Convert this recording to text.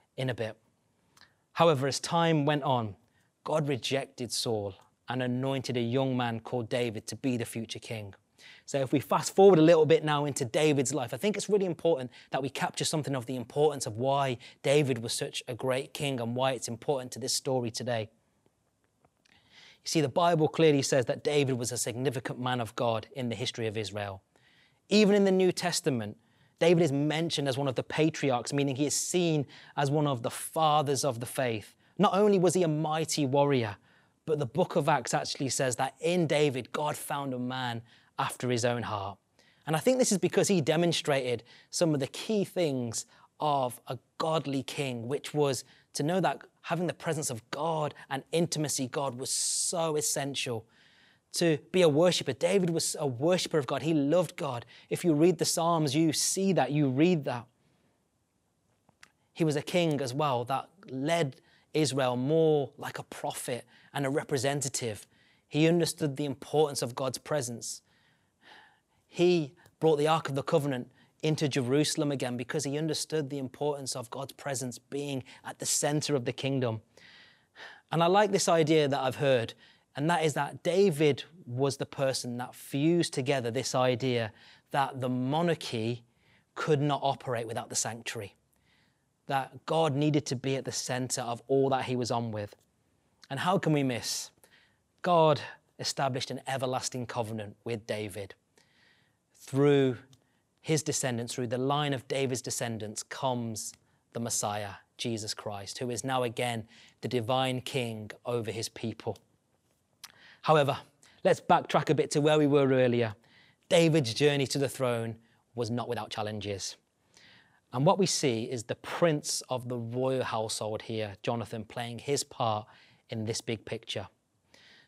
in a bit. However, as time went on, God rejected Saul and anointed a young man called David to be the future king. So, if we fast forward a little bit now into David's life, I think it's really important that we capture something of the importance of why David was such a great king and why it's important to this story today. You see, the Bible clearly says that David was a significant man of God in the history of Israel. Even in the New Testament, David is mentioned as one of the patriarchs meaning he is seen as one of the fathers of the faith. Not only was he a mighty warrior, but the book of Acts actually says that in David God found a man after his own heart. And I think this is because he demonstrated some of the key things of a godly king which was to know that having the presence of God and intimacy God was so essential. To be a worshiper. David was a worshiper of God. He loved God. If you read the Psalms, you see that. You read that. He was a king as well that led Israel more like a prophet and a representative. He understood the importance of God's presence. He brought the Ark of the Covenant into Jerusalem again because he understood the importance of God's presence being at the center of the kingdom. And I like this idea that I've heard. And that is that David was the person that fused together this idea that the monarchy could not operate without the sanctuary, that God needed to be at the center of all that he was on with. And how can we miss? God established an everlasting covenant with David. Through his descendants, through the line of David's descendants, comes the Messiah, Jesus Christ, who is now again the divine king over his people. However, let's backtrack a bit to where we were earlier. David's journey to the throne was not without challenges. And what we see is the prince of the royal household here, Jonathan, playing his part in this big picture.